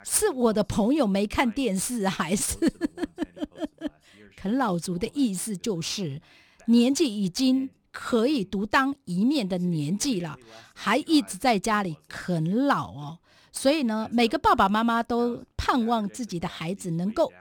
是我的朋友没看电视还是？啃老族的意思就是年纪已经。可以独当一面的年纪了，还一直在家里啃老哦。所以呢，每个爸爸妈妈都盼望自己的孩子能够